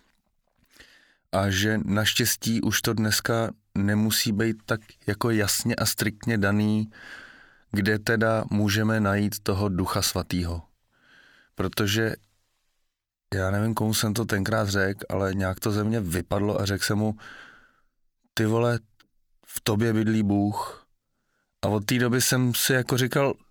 A že naštěstí už to dneska nemusí být tak jako jasně a striktně daný, kde teda můžeme najít toho ducha svatýho, protože já nevím, komu jsem to tenkrát řekl, ale nějak to ze mě vypadlo a řekl jsem mu ty vole, v tobě bydlí Bůh a od té doby jsem si jako říkal,